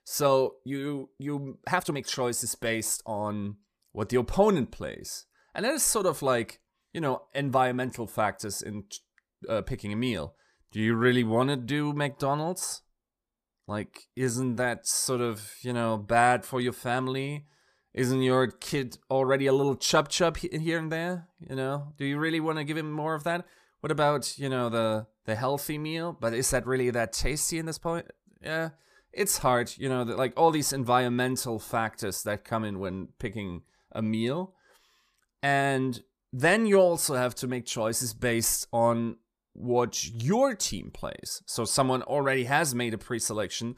So you you have to make choices based on what the opponent plays, and that is sort of like you know environmental factors in uh, picking a meal. Do you really want to do McDonald's? Like, isn't that sort of you know bad for your family? Isn't your kid already a little chub chub here and there? You know, do you really want to give him more of that? What about you know the the healthy meal? But is that really that tasty in this point? Yeah it's hard you know like all these environmental factors that come in when picking a meal and then you also have to make choices based on what your team plays so someone already has made a pre-selection